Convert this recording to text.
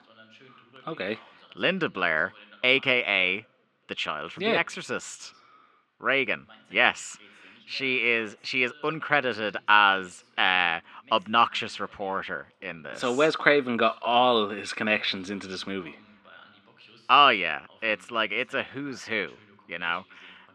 Okay. Linda Blair, aka the child from yeah. The Exorcist, Reagan. Yes, she is. She is uncredited as. Uh, Obnoxious reporter in this so Wes Craven got all of his connections into this movie. Oh yeah. It's like it's a who's who, you know.